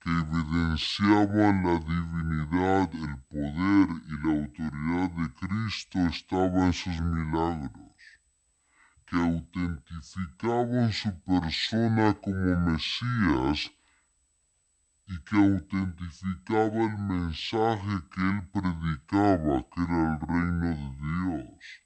evidenciaban la divinidad, el poder y la autoridad de Cristo estaba en sus milagros, que autentificaban su persona como Mesías y que autentificaba el mensaje que él predicaba, que era el reino de Dios.